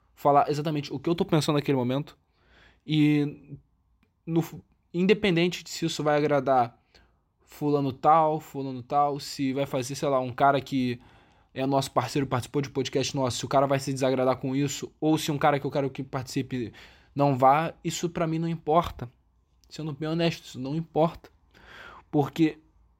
falar exatamente o que eu tô pensando naquele momento. E no independente de se isso vai agradar fulano tal, fulano tal, se vai fazer, sei lá, um cara que é nosso parceiro participou de podcast nosso se o cara vai se desagradar com isso ou se um cara que eu quero que participe não vá isso para mim não importa se eu não honesto isso não importa porque